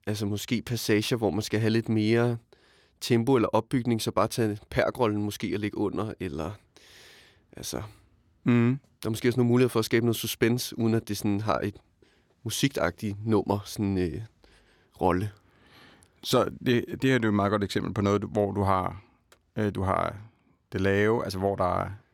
altså måske passager, hvor man skal have lidt mere tempo eller opbygning, så bare tage pergrollen måske og ligge under, eller altså, mm. der er måske også nogle mulighed for at skabe noget suspense, uden at det sådan har et musikagtigt nummer, sådan en øh, rolle. Så det, det, her er jo et meget godt eksempel på noget, hvor du har, øh, du har det lave, altså hvor der er,